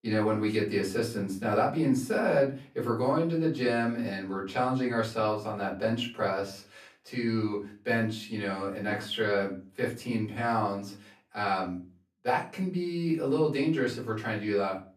you know, when we get the assistance. Now, that being said, if we're going to the gym and we're challenging ourselves on that bench press to bench, you know, an extra 15 pounds, um, that can be a little dangerous if we're trying to do that.